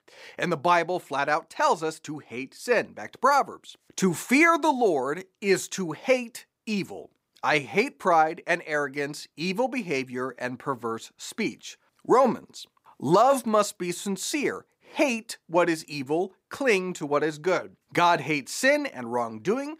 And the Bible flat out tells us to hate sin. Back to Proverbs To fear the Lord is to hate evil. I hate pride and arrogance, evil behavior, and perverse speech. Romans, love must be sincere. Hate what is evil, cling to what is good. God hates sin and wrongdoing.